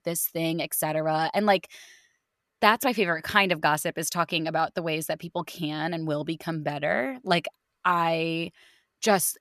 this thing etc and like that's my favorite kind of gossip is talking about the ways that people can and will become better like i just